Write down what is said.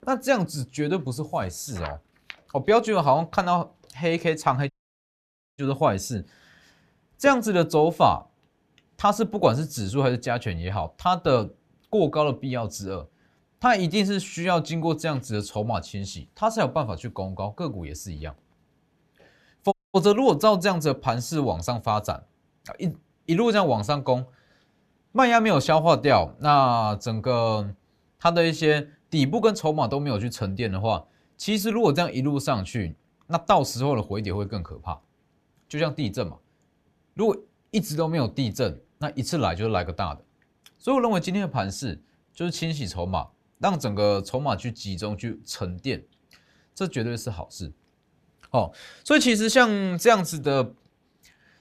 那这样子绝对不是坏事哦、啊。我不要觉得好像看到黑 K 唱黑就是坏事。这样子的走法，它是不管是指数还是加权也好，它的过高的必要之二，它一定是需要经过这样子的筹码清洗，它才有办法去攻高。个股也是一样。否则，如果照这样子的盘势往上发展啊，一一路这样往上攻，卖压没有消化掉，那整个它的一些。底部跟筹码都没有去沉淀的话，其实如果这样一路上去，那到时候的回跌会更可怕，就像地震嘛。如果一直都没有地震，那一次来就是来个大的。所以我认为今天的盘势就是清洗筹码，让整个筹码去集中去沉淀，这绝对是好事。好、哦，所以其实像这样子的